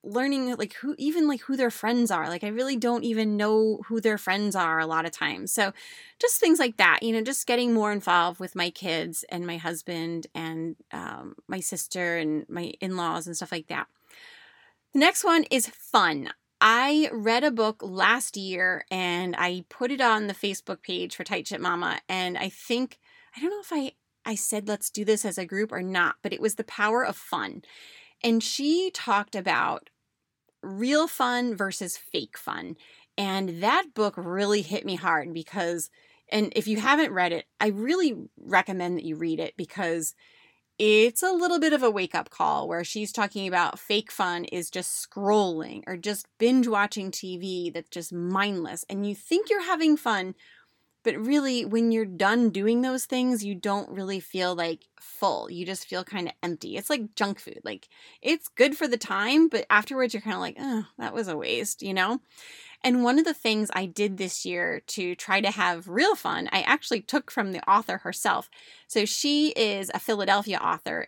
learning like who even like who their friends are like i really don't even know who their friends are a lot of times so just things like that you know just getting more involved with my kids and my husband and um, my sister and my in-laws and stuff like that the next one is fun I read a book last year, and I put it on the Facebook page for Tight Chip Mama. And I think I don't know if I I said let's do this as a group or not, but it was the power of fun. And she talked about real fun versus fake fun, and that book really hit me hard because. And if you haven't read it, I really recommend that you read it because. It's a little bit of a wake up call where she's talking about fake fun is just scrolling or just binge watching TV that's just mindless. And you think you're having fun, but really, when you're done doing those things, you don't really feel like full. You just feel kind of empty. It's like junk food. Like, it's good for the time, but afterwards, you're kind of like, oh, that was a waste, you know? And one of the things I did this year to try to have real fun, I actually took from the author herself. So she is a Philadelphia author.